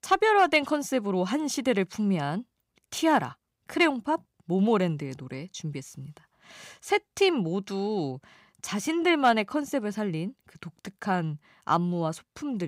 차별화된 컨셉으로 한 시대를 풍미한 티아라, 크레용팝, 모모랜드의 노래 준비했습니다. 세팀 모두 자신들만의 컨셉을 살린 그 독특한 안무와